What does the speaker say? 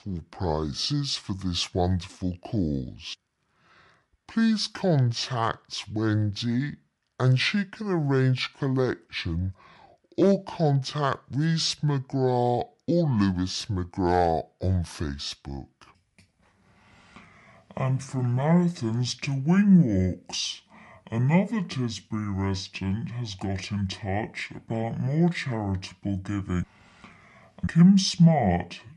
prizes for this wonderful cause. Please contact Wendy and she can arrange collection or contact Reese McGrath or Lewis McGrath on Facebook. And from marathons to wing walks. Another Tisbury resident has got in touch about more charitable giving. Kim Smart,